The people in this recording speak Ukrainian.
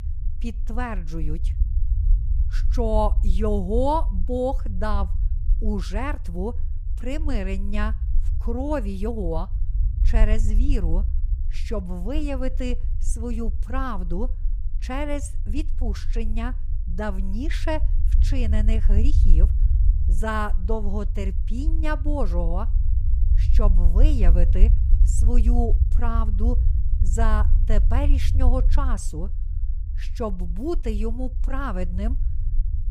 підтверджують, що його Бог дав у жертву примирення в крові Його, через віру, щоб виявити свою правду через відпущення давніше вчинених гріхів за довготерпіння Божого. Щоб виявити свою правду за теперішнього часу, щоб бути йому праведним